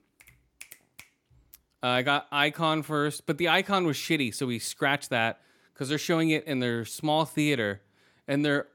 i got icon first but the icon was shitty so we scratched that because they're showing it in their small theater and their